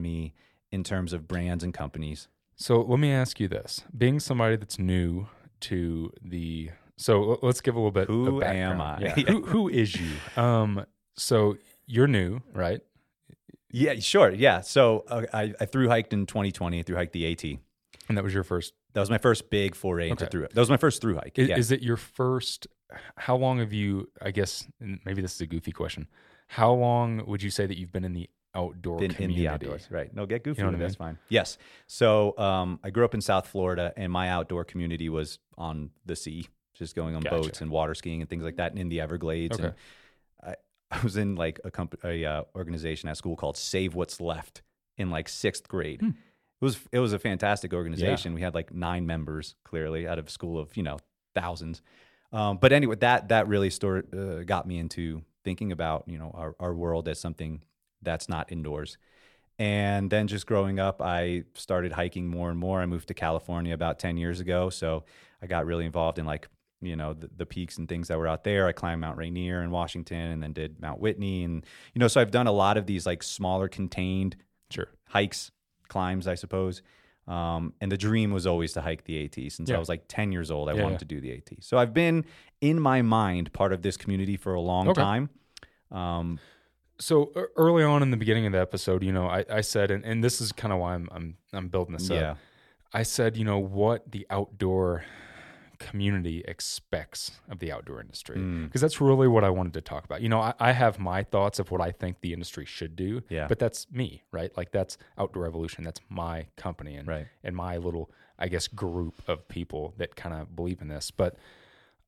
me in terms of brands and companies. So let me ask you this: Being somebody that's new to the, so let's give a little bit. Who of am I? Yeah. Yeah. Who, who is you? Um. So you're new, right? Yeah, sure. Yeah. So uh, I, I threw hiked in 2020. I threw hiked the AT. And that was your first? That was my first big foray okay. into through That was my first through hike. Is, yeah. is it your first, how long have you, I guess, maybe this is a goofy question. How long would you say that you've been in the outdoor been community? In the outdoors, right. No, get goofy. You know I mean? That's fine. Yes. So um, I grew up in South Florida and my outdoor community was on the sea, just going on gotcha. boats and water skiing and things like that and in the Everglades. Okay. And, I was in like a company, a uh, organization at school called Save What's Left in like sixth grade. Hmm. It was, it was a fantastic organization. Yeah. We had like nine members clearly out of school of, you know, thousands. Um, but anyway, that, that really started, uh, got me into thinking about, you know, our, our world as something that's not indoors. And then just growing up, I started hiking more and more. I moved to California about 10 years ago. So I got really involved in like, you know the, the peaks and things that were out there. I climbed Mount Rainier in Washington, and then did Mount Whitney. And you know, so I've done a lot of these like smaller, contained sure. hikes, climbs, I suppose. Um, and the dream was always to hike the AT yeah. since so I was like ten years old. I yeah, wanted yeah. to do the AT. So I've been in my mind part of this community for a long okay. time. Um, so early on in the beginning of the episode, you know, I, I said, and, and this is kind of why I'm I'm, I'm building this yeah. up. I said, you know, what the outdoor community expects of the outdoor industry because mm. that's really what i wanted to talk about you know I, I have my thoughts of what i think the industry should do yeah. but that's me right like that's outdoor evolution that's my company and, right. and my little i guess group of people that kind of believe in this but